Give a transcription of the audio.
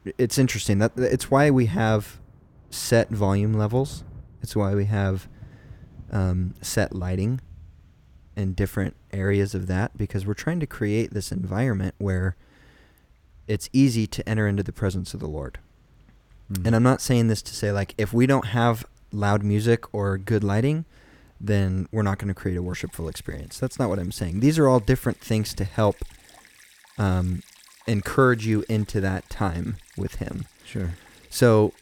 it's interesting that it's why we have set volume levels it's why we have um, set lighting and different areas of that because we're trying to create this environment where it's easy to enter into the presence of the lord mm-hmm. and i'm not saying this to say like if we don't have loud music or good lighting then we're not going to create a worshipful experience that's not what i'm saying these are all different things to help um, Encourage you into that time with him. Sure. So